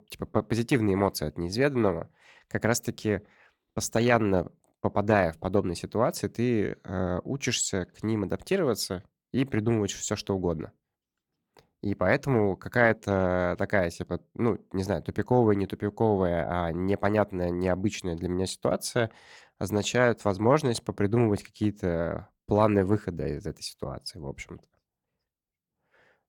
типа, позитивные эмоции от неизведанного, как раз-таки, постоянно попадая в подобные ситуации, ты э, учишься к ним адаптироваться и придумывать все, что угодно. И поэтому какая-то такая, типа, ну, не знаю, тупиковая, не тупиковая, а непонятная, необычная для меня ситуация, означает возможность попридумывать какие-то планы выхода из этой ситуации, в общем-то.